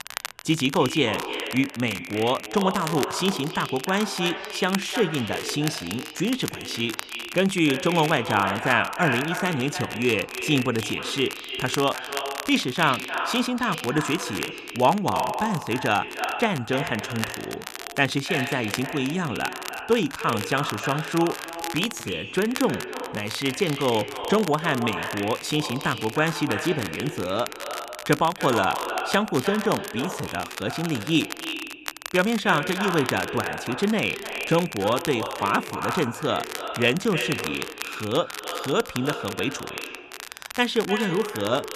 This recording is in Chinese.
积极构建与美国、中国大陆新型大国关系相适应的新型军事关系。根据中国外长在二零一三年九月进一步的解释，他说：“历史上，新兴大国的崛起往往伴随着战争和冲突，但是现在已经不一样了，对抗将是双输，彼此尊重乃是建构中国和美国新型大国关系的基本原则。”这包括了相互尊重彼此的核心利益。表面上，这意味着短期之内中国对华府的政策仍旧是以和和平的和为主。但是无论如何